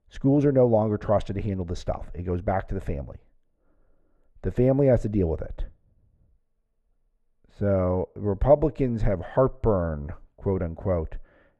Schools are no longer trusted to handle this stuff. It goes back to the family. The family has to deal with it. So, Republicans have heartburn, quote unquote,